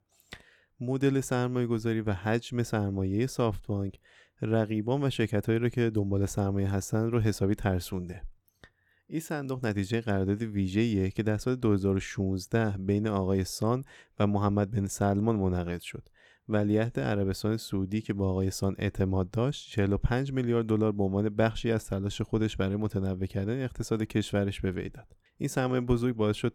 مدل سرمایه گذاری و حجم سرمایه سافت بانک رقیبان و شرکت را که دنبال سرمایه هستند رو حسابی ترسونده این صندوق نتیجه قرارداد ویژه که در سال 2016 بین آقای سان و محمد بن سلمان منعقد شد ولیعهد عربستان سعودی که با آقایستان اعتماد داشت 45 میلیارد دلار به عنوان بخشی از تلاش خودش برای متنوع کردن اقتصاد کشورش به وی داد این سرمایه بزرگ باعث شد